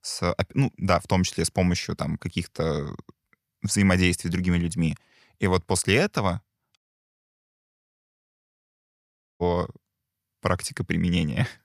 с, ну да, в том числе с помощью там, каких-то взаимодействий с другими людьми, и вот после этого до практика применения.